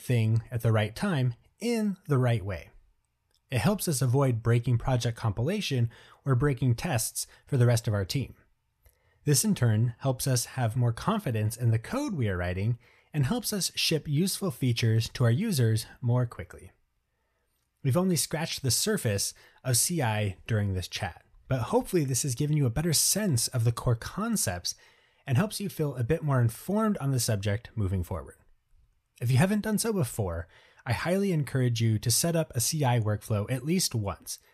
thing at the right time in the right way. It helps us avoid breaking project compilation or breaking tests for the rest of our team. This, in turn, helps us have more confidence in the code we are writing and helps us ship useful features to our users more quickly. We've only scratched the surface of CI during this chat, but hopefully, this has given you a better sense of the core concepts and helps you feel a bit more informed on the subject moving forward. If you haven't done so before, I highly encourage you to set up a CI workflow at least once.